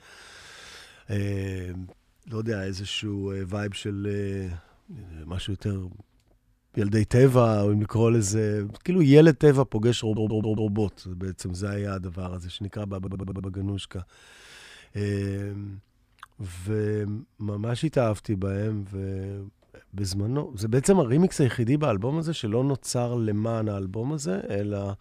uh, uh, לא יודע, איזשהו uh, וייב של uh, משהו יותר... ילדי טבע, אם לקרוא לזה, כאילו ילד טבע פוגש רובוט, בעצם זה היה הדבר הזה שנקרא בבא גנושקה. וממש התאהבתי בהם, ובזמנו, זה בעצם הרימיקס היחידי באלבום הזה, שלא נוצר למען האלבום הזה, אלא